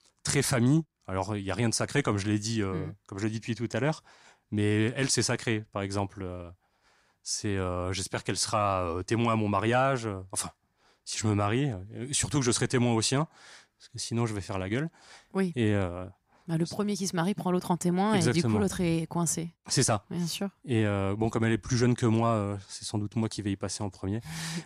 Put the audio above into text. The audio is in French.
très famille. Alors il n'y a rien de sacré, comme je l'ai dit, euh, mmh. comme je l'ai dit depuis tout à l'heure. Mais elle c'est sacré, par exemple. C'est euh, j'espère qu'elle sera témoin à mon mariage, enfin si je me marie. Surtout que je serai témoin au sien. Parce que sinon je vais faire la gueule. Oui. Et euh, bah, le c'est... premier qui se marie prend l'autre en témoin Exactement. et du coup l'autre est coincé. C'est ça. Bien sûr. Et euh, bon comme elle est plus jeune que moi c'est sans doute moi qui vais y passer en premier